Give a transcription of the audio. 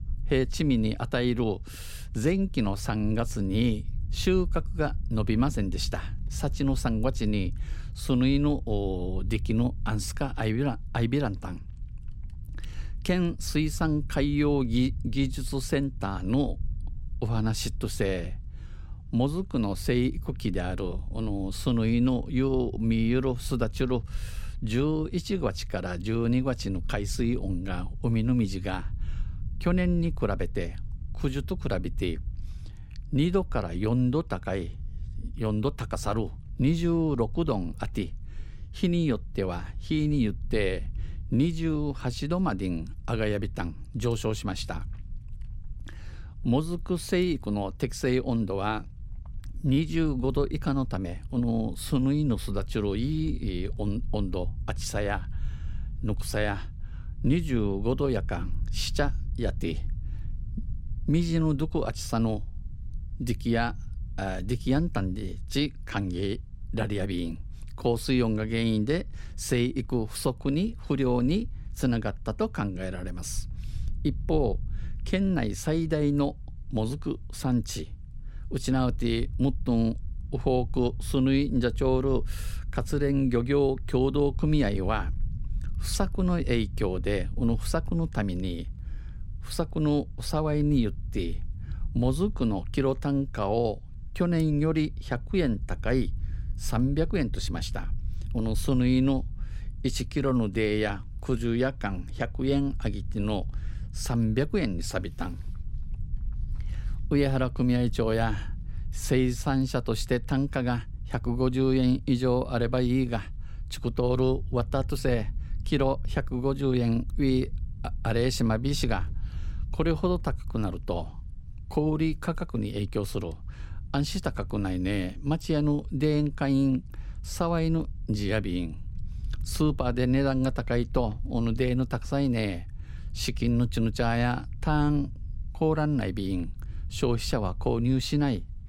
平地味に与える前期の3月に収穫が伸びませんでした幸の3月にそのいの出来のアンスカアイビラン,ビランタン。県水産海洋技,技術センターのお話としてモズクの生育期であるのスヌイのーミをーロスダチュロ11月から12月の海水温が海の水が去年に比べて九十と比べて2度から4度高い4度高さる26度のあって日によっては日によって28度までんあがやびたん上た昇しましたもずくイ育の適正温度は25度以下のためこのすぬいの育ちのいい温度厚さやぬくさや25度やかんしちゃやって水のどく厚さのできや出来やんたんでちかんげいらりやびん。高水温が原因で生育不足に不良につながったと考えられます。一方県内最大のモズク産地ウチナウティ・ムットン・ウホーク・スヌイ・ジャチョール・カツレン漁業協同組合は不作の影響でこの不作のために不作のおさわいに言ってモズクのキロ単価を去年より100円高い300 300円としましたこの,の1キロのデ出屋九十夜間100円あげての300円に錆びた上原組合長や生産者として単価が150円以上あればいいがルワる渡渡瀬キロ150円ウィアレーシマビシがこれほど高くなると小売価格に影響する。安心高くないね町屋の田園会員沢井のジアビンスーパーで値段が高いとおのでのたくさいね資金の血の茶屋ターン凍らんないビン消費者は購入しない